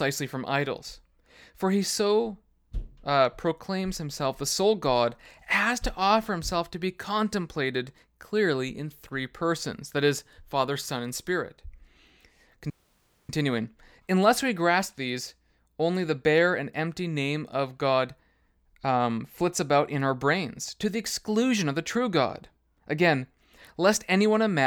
from idols. For he so uh, proclaims himself the sole God, has to offer himself to be contemplated clearly in three persons, that is, Father, Son, and Spirit. Continuing, unless we grasp these, only the bare and empty name of God um, flits about in our brains, to the exclusion of the true God. Again, lest anyone